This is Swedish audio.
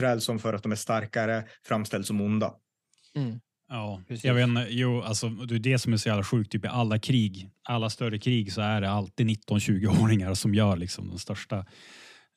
som för att de är starkare framställs som onda. Mm. Ja, jag vet, jo, alltså, det är det som är så jävla sjukt, typ i alla krig, alla större krig så är det alltid 19-20-åringar som gör liksom, de största